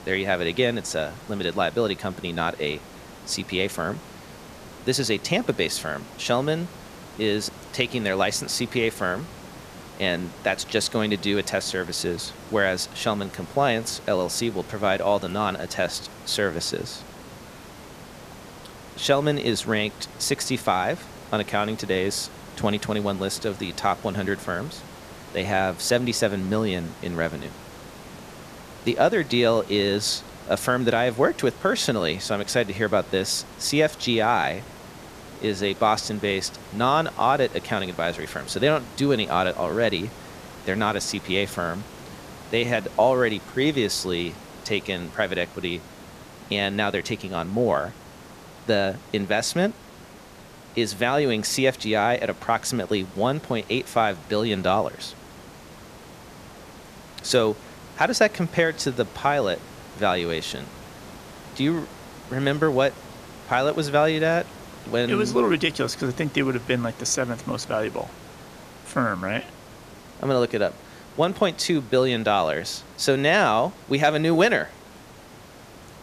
There you have it again. It's a limited liability company, not a CPA firm. This is a Tampa-based firm. Shellman is taking their licensed CPA firm, and that's just going to do attest services. Whereas Shellman Compliance LLC will provide all the non-attest services. Shellman is ranked 65 on Accounting Today's. 2021 list of the top 100 firms. They have 77 million in revenue. The other deal is a firm that I have worked with personally. So I'm excited to hear about this. CFGI is a Boston based non audit accounting advisory firm. So they don't do any audit already. They're not a CPA firm. They had already previously taken private equity and now they're taking on more. The investment. Is valuing CFGI at approximately $1.85 billion. So, how does that compare to the pilot valuation? Do you r- remember what pilot was valued at? When- it was a little ridiculous because I think they would have been like the seventh most valuable firm, right? I'm going to look it up $1.2 billion. So, now we have a new winner